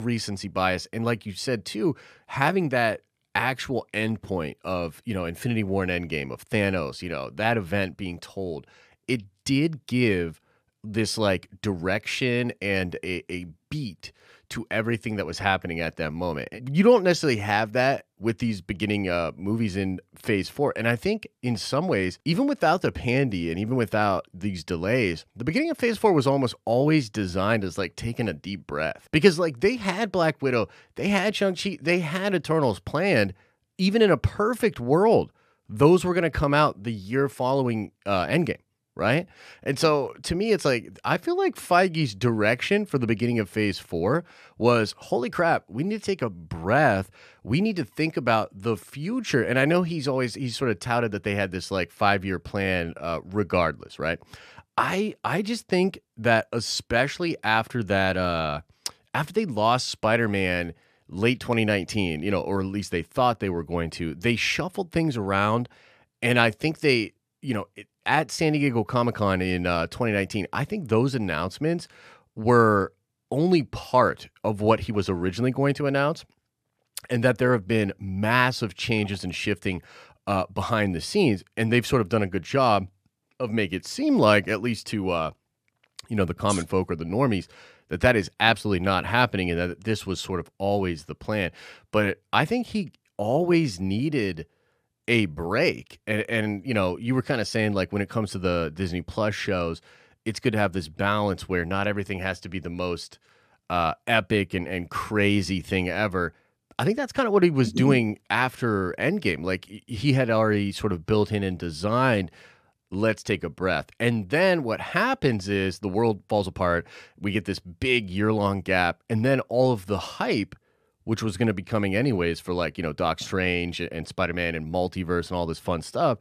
recency bias and like you said too having that actual endpoint of you know infinity war and endgame of thanos you know that event being told it did give this like direction and a, a beat to everything that was happening at that moment. You don't necessarily have that with these beginning uh movies in phase 4. And I think in some ways even without the pandy and even without these delays, the beginning of phase 4 was almost always designed as like taking a deep breath. Because like they had Black Widow, they had Shang-Chi, they had Eternals planned even in a perfect world, those were going to come out the year following uh, Endgame right and so to me it's like i feel like feige's direction for the beginning of phase four was holy crap we need to take a breath we need to think about the future and i know he's always he's sort of touted that they had this like five year plan uh, regardless right i i just think that especially after that uh after they lost spider-man late 2019 you know or at least they thought they were going to they shuffled things around and i think they you know it, at san diego comic-con in uh, 2019 i think those announcements were only part of what he was originally going to announce and that there have been massive changes and shifting uh, behind the scenes and they've sort of done a good job of make it seem like at least to uh, you know the common folk or the normies that that is absolutely not happening and that this was sort of always the plan but i think he always needed a break, and, and you know, you were kind of saying, like, when it comes to the Disney Plus shows, it's good to have this balance where not everything has to be the most uh, epic and, and crazy thing ever. I think that's kind of what he was mm-hmm. doing after Endgame, like, he had already sort of built in and designed let's take a breath. And then what happens is the world falls apart, we get this big year long gap, and then all of the hype. Which was going to be coming anyways for like, you know, Doc Strange and Spider Man and Multiverse and all this fun stuff.